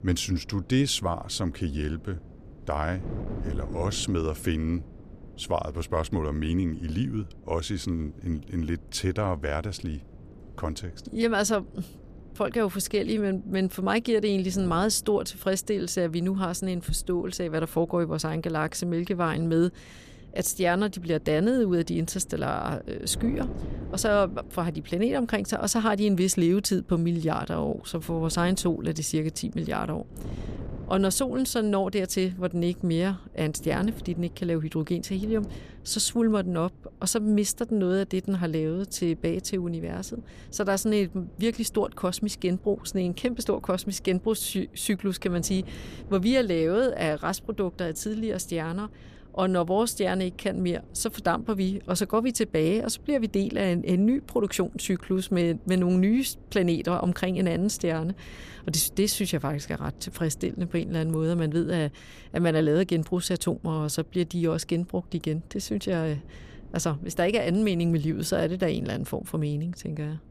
Men synes du, det er svar, som kan hjælpe dig eller os med at finde svaret på spørgsmålet om meningen i livet, også i sådan en, en lidt tættere hverdagslige kontekst? Jamen altså folk er jo forskellige, men, men for mig giver det egentlig sådan en meget stor tilfredsstillelse, at vi nu har sådan en forståelse af, hvad der foregår i vores egen galakse Mælkevejen med, at stjerner de bliver dannet ud af de interstellare øh, skyer, og så har de planeter omkring sig, og så har de en vis levetid på milliarder år. Så for vores egen sol er det cirka 10 milliarder år. Og når solen så når dertil, hvor den ikke mere er en stjerne, fordi den ikke kan lave hydrogen til helium, så svulmer den op, og så mister den noget af det, den har lavet tilbage til universet. Så der er sådan et virkelig stort kosmisk genbrug, sådan en kæmpe stor kosmisk genbrugscyklus, kan man sige, hvor vi har lavet af restprodukter af tidligere stjerner, og når vores stjerne ikke kan mere, så fordamper vi, og så går vi tilbage, og så bliver vi del af en, en ny produktionscyklus med, med nogle nye planeter omkring en anden stjerne. Og det, det synes jeg faktisk er ret tilfredsstillende på en eller anden måde, at man ved, at, at man har lavet genbrugsatomer, og så bliver de også genbrugt igen. Det synes jeg, altså hvis der ikke er anden mening med livet, så er det da en eller anden form for mening, tænker jeg.